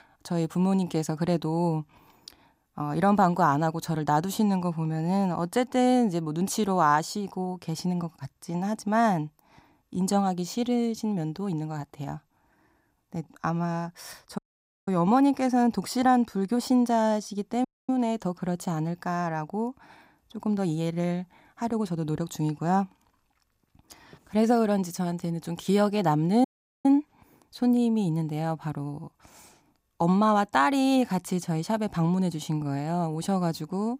저희 부모님께서 그래도 이런 방구 안 하고 저를 놔두시는 거 보면은 어쨌든 이제 뭐 눈치로 아시고 계시는 것 같긴 하지만 인정하기 싫으신 면도 있는 것 같아요. 네, 아마 저희 어머니께서는 독실한 불교신자시기 때문에 더 그렇지 않을까라고 조금 더 이해를 하려고 저도 노력 중이고요. 그래서 그런지 저한테는 좀 기억에 남는 손님이 있는데요. 바로 엄마와 딸이 같이 저희 샵에 방문해 주신 거예요. 오셔가지고